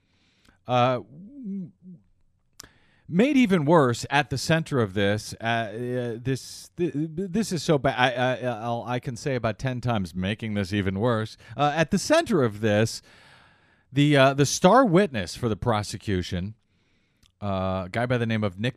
Uh, w- made even worse at the center of this, uh, uh, this th- th- this is so bad, I, I, I can say about 10 times making this even worse. Uh, at the center of this, the, uh, the star witness for the prosecution, uh, a guy by the name of